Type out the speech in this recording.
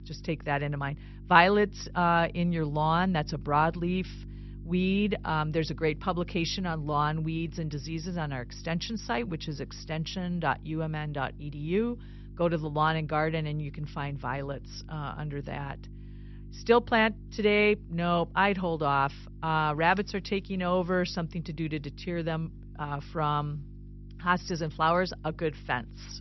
just take that into mind. Violets uh, in your lawn—that's a broadleaf. Weed. Um, there's a great publication on lawn weeds and diseases on our extension site, which is extension.umn.edu. Go to the lawn and garden, and you can find violets uh, under that. Still plant today? No, I'd hold off. Uh, rabbits are taking over. Something to do to deter them uh, from hostas and flowers? A good fence.